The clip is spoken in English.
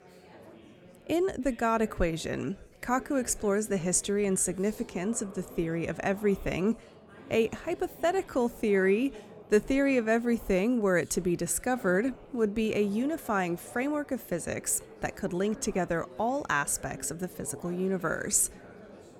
In The God Equation, Kaku explores the history and significance of the theory of everything, a hypothetical theory. The theory of everything, were it to be discovered, would be a unifying framework of physics that could link together all aspects of the physical universe.